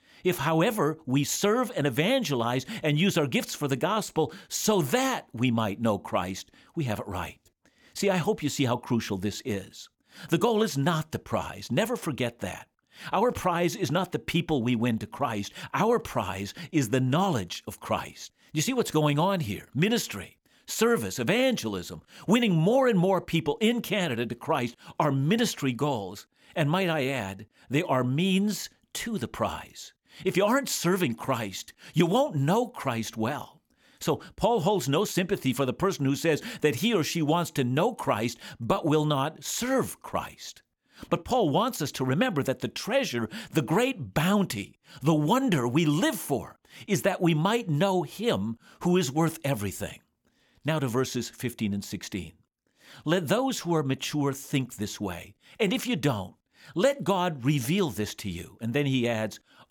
If, however, we serve and evangelize and use our gifts for the gospel so that we might know Christ, we have it right. See, I hope you see how crucial this is. The goal is not the prize. Never forget that. Our prize is not the people we win to Christ. Our prize is the knowledge of Christ. You see what's going on here? Ministry, service, evangelism, winning more and more people in Canada to Christ are ministry goals. And might I add, they are means to the prize. If you aren't serving Christ, you won't know Christ well. So Paul holds no sympathy for the person who says that he or she wants to know Christ but will not serve Christ. But Paul wants us to remember that the treasure, the great bounty, the wonder we live for is that we might know him who is worth everything. Now to verses 15 and 16. Let those who are mature think this way. And if you don't, let God reveal this to you. And then he adds,